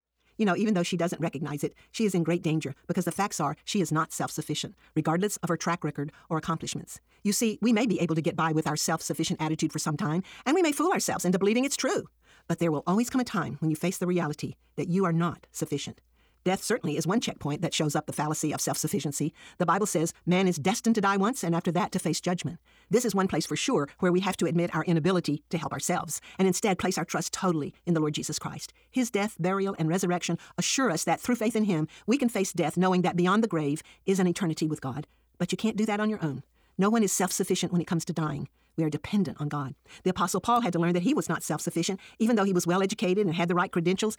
you know even though she doesn't recognize it she is in great danger because the facts are she is not self-sufficient regardless of our track record or accomplishments you see we may be able to get by with our self-sufficient attitude for some time and we may fool ourselves into believing it's true but there will always come a time when you face the reality that you are not sufficient death certainly is one checkpoint that shows up the fallacy of self-sufficiency the bible says man is destined to die once and after that to face judgment this is one place for sure where we have to admit our inability to help ourselves and instead place our trust totally in the Lord Jesus Christ. His death, burial, and resurrection assure us that through faith in him, we can face death knowing that beyond the grave is an eternity with God. But you can't do that on your own. No one is self sufficient when it comes to dying, we are dependent on God. The Apostle Paul had to learn that he was not self sufficient, even though he was well educated and had the right credentials